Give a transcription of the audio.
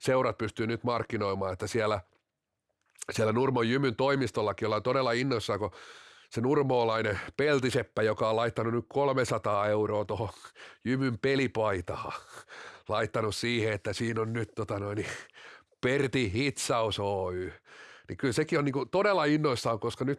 seurat pystyy nyt markkinoimaan, että siellä, siellä Nurmo Jymyn toimistollakin ollaan todella innoissaan, kun se nurmoolainen peltiseppä, joka on laittanut nyt 300 euroa tuohon jymyn pelipaitaan, laittanut siihen, että siinä on nyt tota noin, Perti Hitsaus Oy. Niin kyllä sekin on niin kuin todella innoissaan, koska